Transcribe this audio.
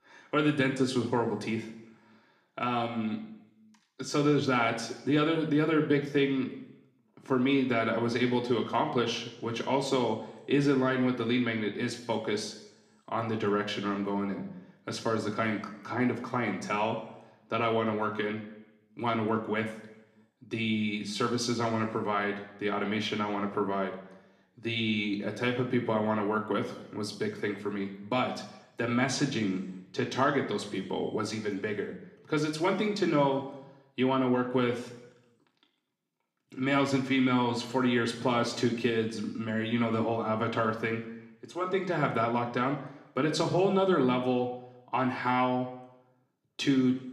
or the dentist with horrible teeth um, so there's that the other the other big thing for me that I was able to accomplish which also is in line with the lead magnet is focus on the direction where I'm going in as far as the kind kind of clientele that I want to work in want to work with the services I want to provide the automation I want to provide the uh, type of people I want to work with was a big thing for me but the messaging to target those people was even bigger because it's one thing to know you want to work with males and females 40 years plus two kids married you know the whole avatar thing it's one thing to have that locked down but it's a whole nother level on how to,